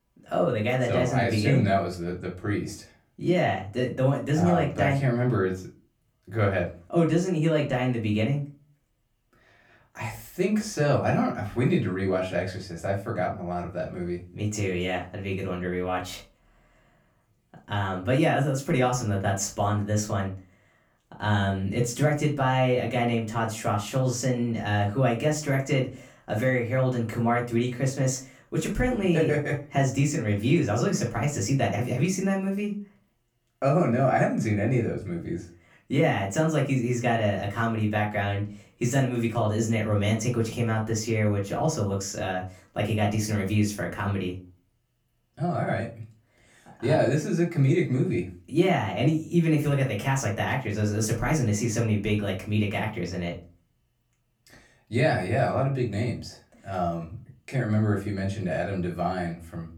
Oh, the guy that so dies in the I beginning. I assume that was the, the priest. Yeah, D- the one, doesn't he like um, die? But I can't remember. It's... Go ahead. Oh, doesn't he like die in the beginning? I think so. I don't. if We need to rewatch *The Exorcist*. I've forgotten a lot of that movie. Me too. Yeah, that'd be a good one to rewatch. Um, but yeah, that's, that's pretty awesome that that spawned this one. Um, it's directed by a guy named Todd Strauss-Schulzen, uh, who I guess directed a very Harold and Kumar 3D Christmas, which apparently has decent reviews. I was really surprised to see that. Have, have you seen that movie? Oh no, I haven't seen any of those movies yeah it sounds like he's, he's got a, a comedy background he's done a movie called isn't it romantic which came out this year which also looks uh, like he got decent reviews for a comedy oh all right yeah uh, this is a comedic movie yeah and even if you look at the cast like the actors it's was, it was surprising to see so many big like comedic actors in it yeah yeah a lot of big names um, can't remember if you mentioned adam devine from